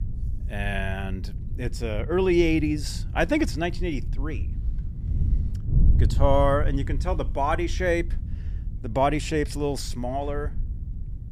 And it's a early 80s. I think it's 1983 guitar and you can tell the body shape. The body shape's a little smaller.